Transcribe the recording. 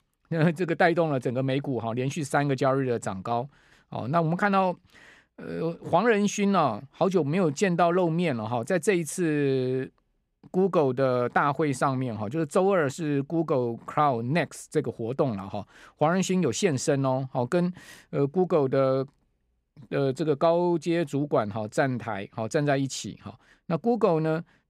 这个带动了整个美股哈，连续三个交易日的涨高。哦，那我们看到，呃，黄仁勋呢，好久没有见到露面了哈，在这一次。Google 的大会上面哈，就是周二是 Google Cloud Next 这个活动了哈。黄仁勋有现身哦，好跟呃 Google 的呃这个高阶主管哈站台好站在一起哈。那 Google 呢